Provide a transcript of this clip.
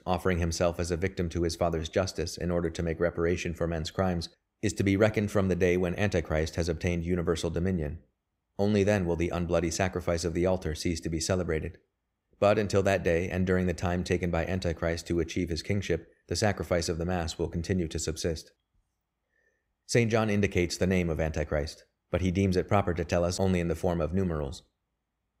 offering himself as a victim to his Father's justice in order to make reparation for men's crimes, is to be reckoned from the day when Antichrist has obtained universal dominion. Only then will the unbloody sacrifice of the altar cease to be celebrated. But until that day and during the time taken by Antichrist to achieve his kingship, the sacrifice of the Mass will continue to subsist. St. John indicates the name of Antichrist, but he deems it proper to tell us only in the form of numerals.